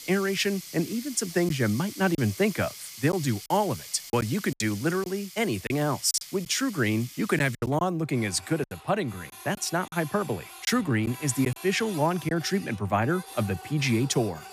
aeration, and even some things you might not even think of. They'll do all of it, while you can do literally anything else. With True Green, you can have your lawn looking as good as a putting green. That's not hyperbole. True Green is the official lawn care treatment provider of the PGA Tour.